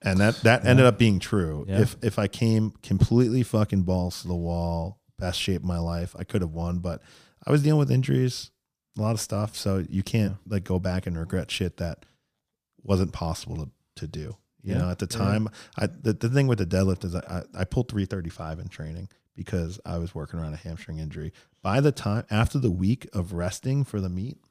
and that, that ended yeah. up being true yeah. if if i came completely fucking balls to the wall best shape of my life i could have won but i was dealing with injuries a lot of stuff so you can't yeah. like go back and regret shit that wasn't possible to, to do you yeah. know at the time yeah. i the, the thing with the deadlift is i i pulled 335 in training because i was working around a hamstring injury by the time after the week of resting for the meet